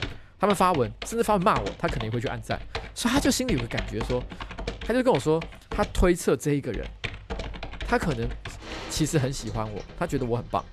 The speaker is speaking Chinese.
，他们发文甚至发文骂我，他可能也会去按赞。所以他就心里有个感觉说，说他就跟我说，他推测这一个人，他可能其实很喜欢我，他觉得我很棒